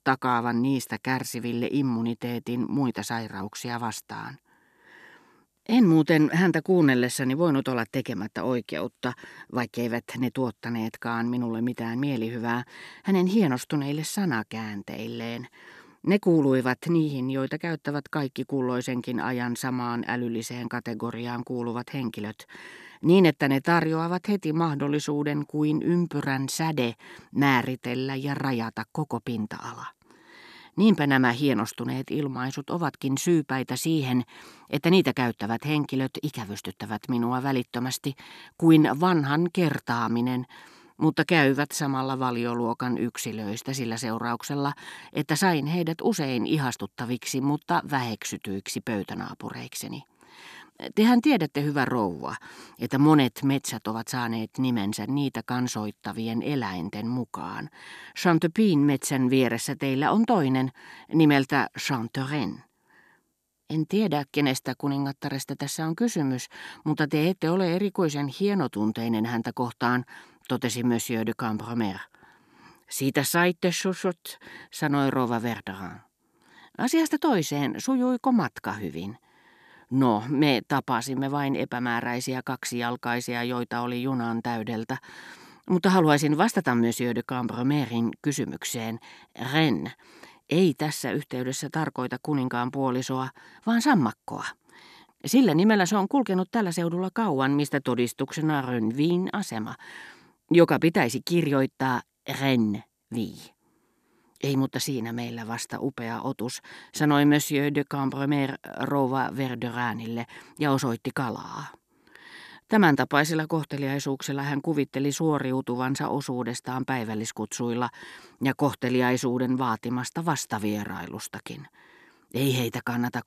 takaavan niistä kärsiville immuniteetin muita sairauksia vastaan. En muuten häntä kuunnellessani voinut olla tekemättä oikeutta, vaikka eivät ne tuottaneetkaan minulle mitään mielihyvää hänen hienostuneille sanakäänteilleen. Ne kuuluivat niihin, joita käyttävät kaikki kulloisenkin ajan samaan älylliseen kategoriaan kuuluvat henkilöt, niin että ne tarjoavat heti mahdollisuuden kuin ympyrän säde määritellä ja rajata koko pinta-ala. Niinpä nämä hienostuneet ilmaisut ovatkin syypäitä siihen, että niitä käyttävät henkilöt ikävystyttävät minua välittömästi kuin vanhan kertaaminen mutta käyvät samalla valioluokan yksilöistä sillä seurauksella, että sain heidät usein ihastuttaviksi, mutta väheksytyiksi pöytänaapureikseni. Tehän tiedätte, hyvä rouva, että monet metsät ovat saaneet nimensä niitä kansoittavien eläinten mukaan. Chantepin metsän vieressä teillä on toinen, nimeltä Chanteren. En tiedä, kenestä kuningattaresta tässä on kysymys, mutta te ette ole erikoisen hienotunteinen häntä kohtaan, totesi Monsieur de Cambromère. Siitä saitte, chuchut, sanoi Rova Verdran. Asiasta toiseen sujuiko matka hyvin? No, me tapasimme vain epämääräisiä kaksi joita oli junan täydeltä. Mutta haluaisin vastata myös de kysymykseen. Ren, ei tässä yhteydessä tarkoita kuninkaan puolisoa, vaan sammakkoa. Sillä nimellä se on kulkenut tällä seudulla kauan, mistä todistuksena Rönviin asema. Joka pitäisi kirjoittaa Renvi. Ei mutta siinä meillä vasta upea otus, sanoi Monsieur de Cambromere Rova Verderäänille ja osoitti kalaa. Tämän tapaisilla kohteliaisuuksella hän kuvitteli suoriutuvansa osuudestaan päivälliskutsuilla ja kohteliaisuuden vaatimasta vastavierailustakin. Ei heitä kannata